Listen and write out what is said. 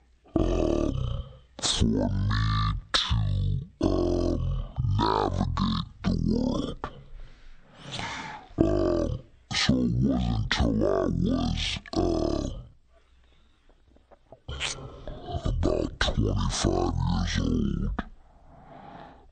um, for me to um, navigate the world. Uh, so it wasn't until I was uh, about twenty-five years old